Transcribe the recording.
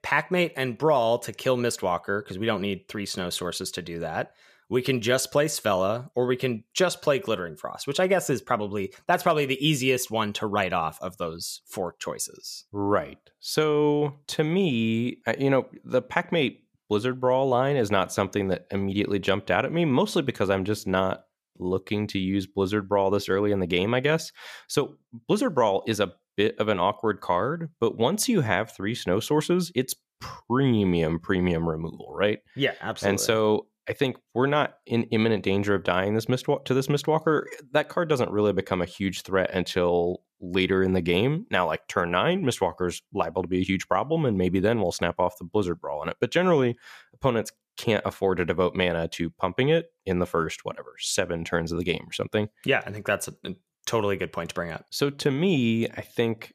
Packmate and Brawl to kill Mistwalker because we don't need three snow sources to do that. We can just play Svela, or we can just play Glittering Frost, which I guess is probably that's probably the easiest one to write off of those four choices. Right. So to me, you know, the Packmate Blizzard Brawl line is not something that immediately jumped out at me, mostly because I'm just not looking to use Blizzard Brawl this early in the game, I guess. So Blizzard Brawl is a bit of an awkward card, but once you have three snow sources, it's premium, premium removal, right? Yeah, absolutely. And so I think we're not in imminent danger of dying this Mistwalk to this Mistwalker. That card doesn't really become a huge threat until later in the game. Now like turn nine, Mistwalker's liable to be a huge problem, and maybe then we'll snap off the Blizzard Brawl on it. But generally opponents can't afford to devote mana to pumping it in the first whatever seven turns of the game or something yeah i think that's a, a totally good point to bring up so to me i think